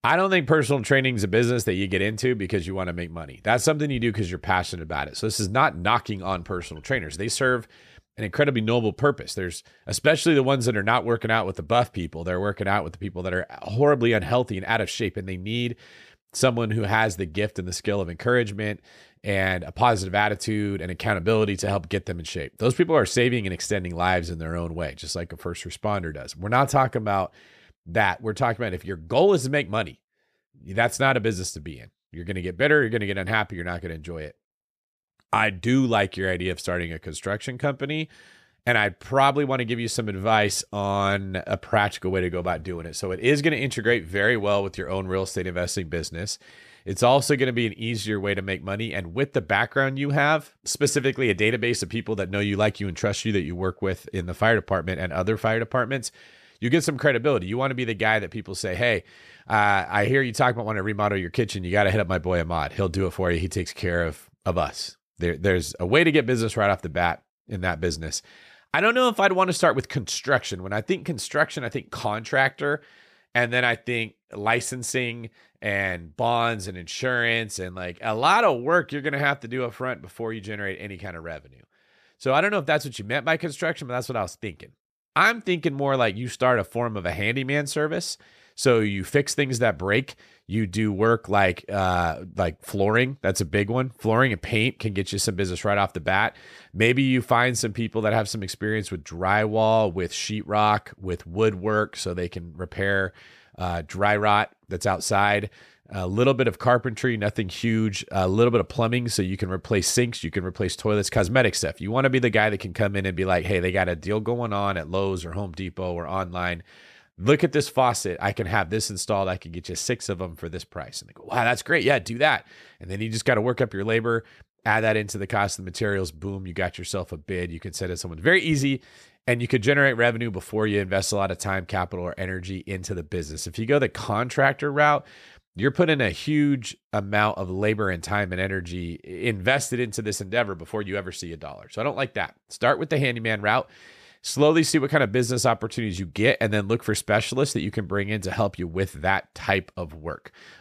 i don't think personal training is a business that you get into because you want to make money that's something you do because you're passionate about it so this is not knocking on personal trainers they serve an incredibly noble purpose. There's especially the ones that are not working out with the buff people. They're working out with the people that are horribly unhealthy and out of shape, and they need someone who has the gift and the skill of encouragement and a positive attitude and accountability to help get them in shape. Those people are saving and extending lives in their own way, just like a first responder does. We're not talking about that. We're talking about if your goal is to make money, that's not a business to be in. You're going to get bitter, you're going to get unhappy, you're not going to enjoy it. I do like your idea of starting a construction company. And I probably want to give you some advice on a practical way to go about doing it. So it is going to integrate very well with your own real estate investing business. It's also going to be an easier way to make money. And with the background you have, specifically a database of people that know you, like you, and trust you that you work with in the fire department and other fire departments, you get some credibility. You want to be the guy that people say, Hey, uh, I hear you talk about wanting to remodel your kitchen. You got to hit up my boy, Ahmad. He'll do it for you. He takes care of, of us. There, there's a way to get business right off the bat in that business i don't know if i'd want to start with construction when i think construction i think contractor and then i think licensing and bonds and insurance and like a lot of work you're gonna to have to do upfront before you generate any kind of revenue so i don't know if that's what you meant by construction but that's what i was thinking i'm thinking more like you start a form of a handyman service so you fix things that break. You do work like uh, like flooring. That's a big one. Flooring and paint can get you some business right off the bat. Maybe you find some people that have some experience with drywall, with sheetrock, with woodwork, so they can repair uh, dry rot that's outside. A little bit of carpentry, nothing huge. A little bit of plumbing, so you can replace sinks, you can replace toilets, cosmetic stuff. You want to be the guy that can come in and be like, "Hey, they got a deal going on at Lowe's or Home Depot or online." look at this faucet. I can have this installed. I can get you six of them for this price. And they go, wow, that's great. Yeah, do that. And then you just got to work up your labor, add that into the cost of the materials. Boom. You got yourself a bid. You can send it someone very easy and you could generate revenue before you invest a lot of time, capital, or energy into the business. If you go the contractor route, you're putting a huge amount of labor and time and energy invested into this endeavor before you ever see a dollar. So I don't like that. Start with the handyman route. Slowly see what kind of business opportunities you get and then look for specialists that you can bring in to help you with that type of work.